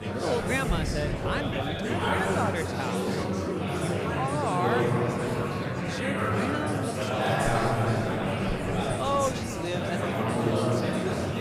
little old grandma said, I'm going to my granddaughter's house. You are well, where does your granddaughter live? Oh, she lives at the end of this path